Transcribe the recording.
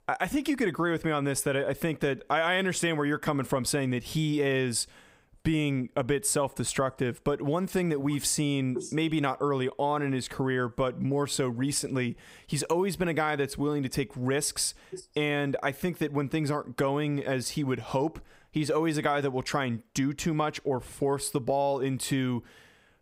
I think you could agree with me on this that I think that I understand where you're coming from saying that he is being a bit self destructive. But one thing that we've seen, maybe not early on in his career, but more so recently, he's always been a guy that's willing to take risks. And I think that when things aren't going as he would hope, he's always a guy that will try and do too much or force the ball into.